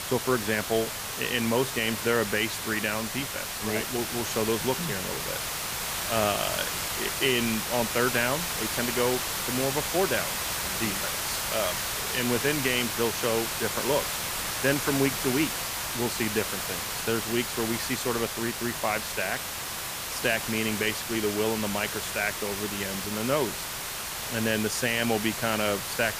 so for example in most games they are a base 3 down defense right? and yeah. we'll we'll show those looks here in a little bit uh, in on third down, they tend to go to more of a four down mm-hmm. defense. Uh, and within games, they'll show different looks. Then from week to week, we'll see different things. There's weeks where we see sort of a three three five stack, stack meaning basically the will and the mic are stacked over the ends and the nose. And then the Sam will be kind of